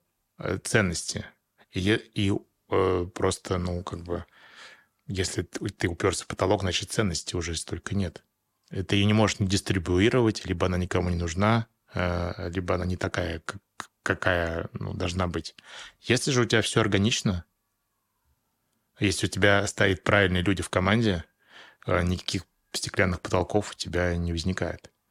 ценности. И, и, и просто, ну, как бы, если ты уперся в потолок, значит, ценности уже столько нет. И ты ее не можешь не дистрибуировать, либо она никому не нужна, либо она не такая, как какая ну, должна быть. Если же у тебя все органично, если у тебя стоят правильные люди в команде, никаких стеклянных потолков у тебя не возникает.